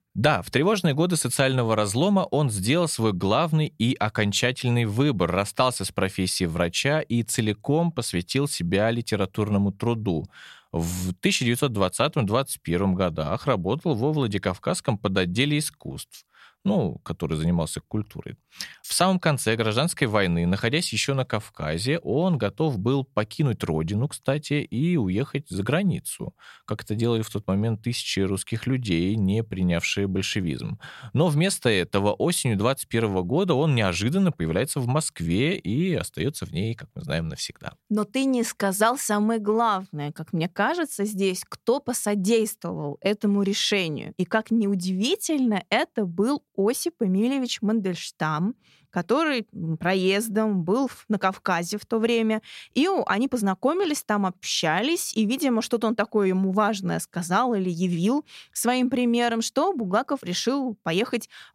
Да, в тревожные годы социального разлома он сделал свой главный и окончательный выбор, расстался с профессией врача и целиком посвятил себя литературному труду. В 1920-21 годах работал во Владикавказском отделе искусств. Ну, который занимался культурой. В самом конце гражданской войны, находясь еще на Кавказе, он готов был покинуть родину, кстати, и уехать за границу, как это делали в тот момент тысячи русских людей, не принявшие большевизм. Но вместо этого осенью 21 года он неожиданно появляется в Москве и остается в ней, как мы знаем, навсегда. Но ты не сказал самое главное, как мне кажется, здесь, кто посодействовал этому решению и как неудивительно это был Осип Эмильевич Мандельштам, который проездом был на Кавказе в то время. И они познакомились, там общались, и, видимо, что-то он такое ему важное сказал или явил своим примером, что Булгаков решил поехать